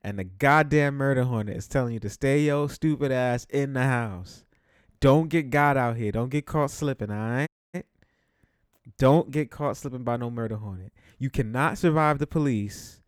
and the goddamn murder hornet is telling you to stay your stupid ass in the house. Don't get got out here. Don't get caught slipping, all right? Don't get caught slipping by no murder hornet. You cannot survive the police.